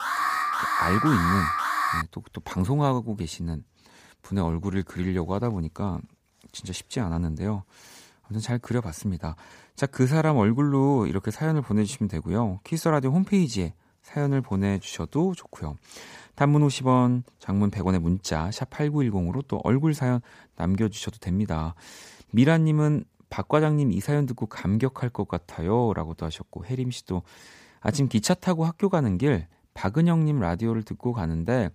이렇게 알고 있는 또또 네, 또 방송하고 계시는 분의 얼굴을 그리려고 하다 보니까 진짜 쉽지 않았는데요. 잘 그려 봤습니다. 자, 그 사람 얼굴로 이렇게 사연을 보내 주시면 되고요. 키스 라디오 홈페이지에 사연을 보내 주셔도 좋고요. 단문 50원, 장문 1 0 0원의 문자 샵 8910으로 또 얼굴 사연 남겨 주셔도 됩니다. 미란 님은 박 과장님 이 사연 듣고 감격할 것 같아요라고도 하셨고 해림 씨도 아침 기차 타고 학교 가는 길 박은영 님 라디오를 듣고 가는데